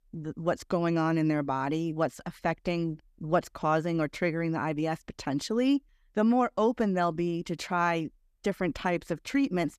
th- what's going on in their body, what's affecting, what's causing or triggering the IBS potentially the more open they'll be to try different types of treatments